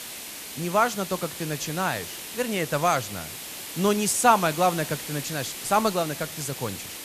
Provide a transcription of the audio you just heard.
не важно то, как ты начинаешь, вернее, это важно, но не самое главное, как ты начинаешь, самое главное, как ты